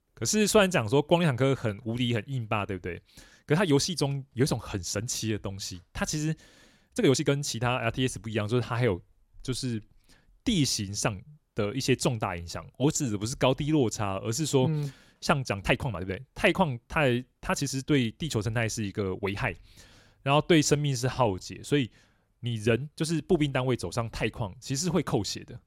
。可是虽然讲说光临坦克很无敌、很硬霸，对不对？可是它游戏中有一种很神奇的东西，它其实这个游戏跟其他 R T S 不一样，就是它还有就是地形上的一些重大影响。我指的不是高低落差，而是说像讲钛矿嘛，对不对？钛矿钛它其实对地球生态是一个危害，然后对生命是浩劫。所以你人就是步兵单位走上钛矿，其实会扣血的